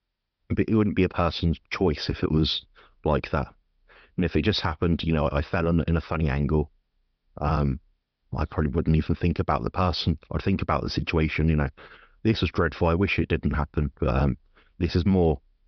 It wouldn't be a person's choice if it was like that. And if it just happened, you know, I fell in a funny angle, um, I probably wouldn't even think about the person or think about the situation, you know. This was dreadful. I wish it didn't happen. But um, this is more